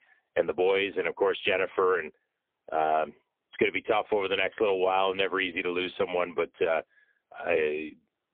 and the boys, and of course, Jennifer. And um, it's going to be tough over the next little while. Never easy to lose someone, but uh, I,